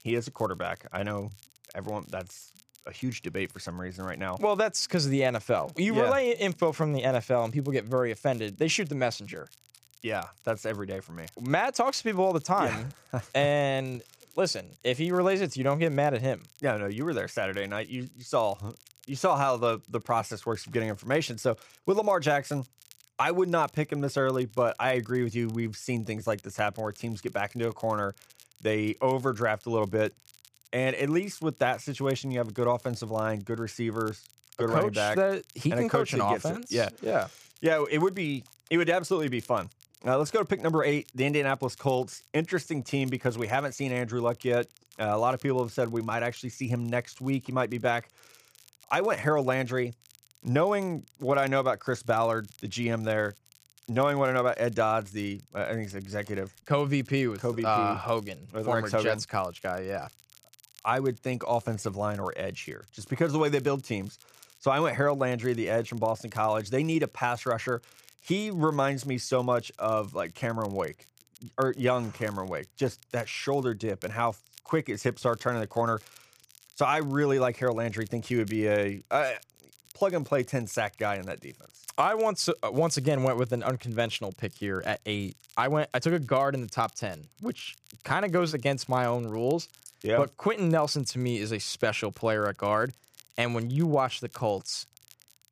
He is a quarterback. I know everyone that's a huge debate for some reason right now. Well, that's because of the NFL. You yeah. relay info from the NFL and people get very offended. They shoot the messenger. Yeah, that's every day for me. Matt talks to people all the time. Yeah. and listen, if he relays it, you don't get mad at him. Yeah, no, you were there Saturday night. You, you saw you saw how the, the process works of getting information. So, with Lamar Jackson I would not pick him this early, but I agree with you. We've seen things like this happen where teams get back into a corner, they overdraft a little bit, and at least with that situation, you have a good offensive line, good receivers, good running back, and can a coach, coach an offense. Yeah, yeah, yeah. It would be, it would absolutely be fun. Uh, let's go to pick number eight: the Indianapolis Colts. Interesting team because we haven't seen Andrew Luck yet. Uh, a lot of people have said we might actually see him next week. He might be back. I went Harold Landry. Knowing what I know about Chris Ballard, the GM there, knowing what I know about Ed Dodds, the uh, I think he's the executive, co VP with Co-VP, uh, Hogan, former Hogan. Jets college guy, yeah, I would think offensive line or edge here, just because of the way they build teams. So I went Harold Landry, the edge from Boston College. They need a pass rusher. He reminds me so much of like Cameron Wake, or young Cameron Wake, just that shoulder dip and how quick his hips are turning the corner. So I really like Harold Landry. Think he would be a. Uh, plug and play 10 sack guy in that defense i once, uh, once again went with an unconventional pick here at 8 i, went, I took a guard in the top 10 which kind of goes against my own rules yep. but quentin nelson to me is a special player at guard and when you watch the colts